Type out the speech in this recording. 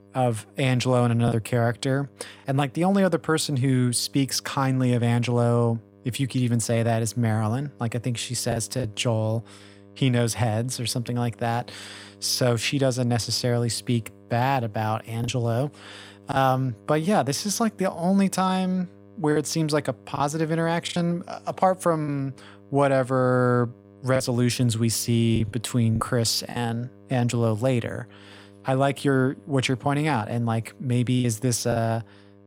of Angelo and another character. And, like, the only other person who speaks kindly of Angelo, if you could even say that, is Marilyn. Like, I think she says to Joel, he knows heads or something like that. So she doesn't necessarily speak bad about Angelo. Um, but yeah, this is like the only time where it seems like a positive interaction, apart from whatever resolutions we see between chris and angelo later i like your what you're pointing out and like maybe is this uh